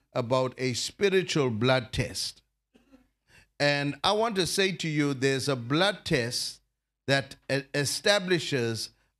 about a spiritual blood test. And I want to say to you there's a blood test that establishes